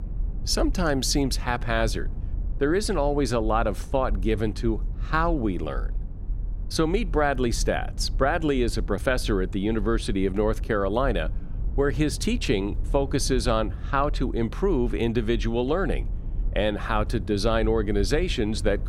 sometimes seems haphazard. There isn't always a lot of thought given to how we learn. So, meet Bradley Stats. Bradley is a professor at the University of North Carolina, where his teaching focuses on how to improve individual learning and how to design organizations that